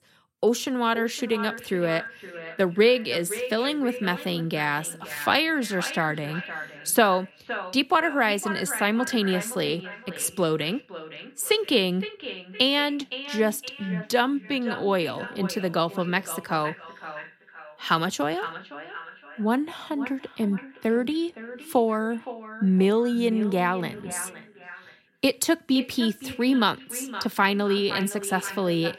ocean water shooting up through it. The rig is filling with methane gas. Fires are starting. So, Deepwater Horizon is simultaneously exploding, sinking, and just dumping oil into the Gulf of Mexico. How much oil? 134 million gallons it took bp three months to finally and successfully